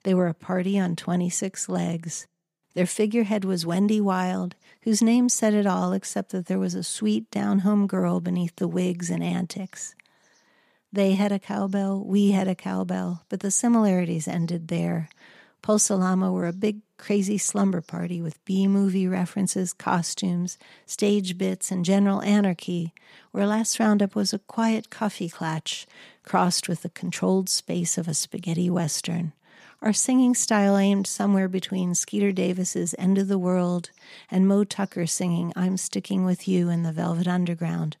they were a party on 26 legs their figurehead was wendy wild whose name said it all except that there was a sweet down home girl beneath the wigs and antics they had a cowbell we had a cowbell but the similarities ended there Pulsalama were a big Crazy slumber party with B movie references, costumes, stage bits, and general anarchy. Where last roundup was a quiet coffee clatch crossed with the controlled space of a spaghetti western. Our singing style aimed somewhere between Skeeter Davis's End of the World and Mo Tucker singing I'm Sticking with You in the Velvet Underground,